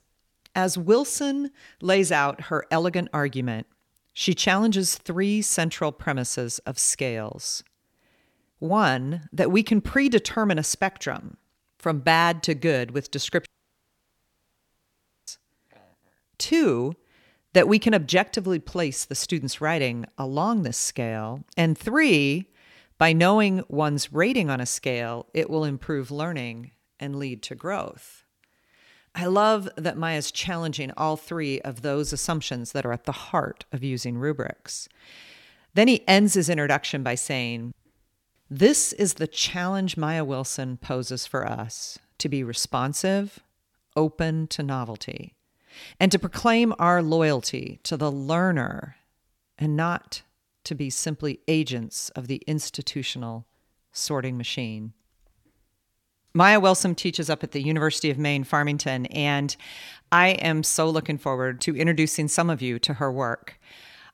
as Wilson lays out her elegant argument, she challenges three central premises of scales. One, that we can predetermine a spectrum from bad to good with descriptions Two, that we can objectively place the student's writing along this scale. And three, by knowing one's rating on a scale, it will improve learning and lead to growth. I love that Maya's challenging all three of those assumptions that are at the heart of using rubrics. Then he ends his introduction by saying, This is the challenge Maya Wilson poses for us to be responsive, open to novelty, and to proclaim our loyalty to the learner and not to be simply agents of the institutional sorting machine. Maya Wilson teaches up at the University of Maine Farmington, and I am so looking forward to introducing some of you to her work.